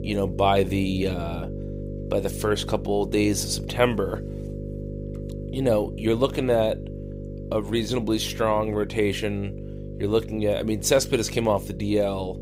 you know, by the uh by the first couple of days of September, you know you're looking at a reasonably strong rotation. You're looking at, I mean, Cespedes came off the DL,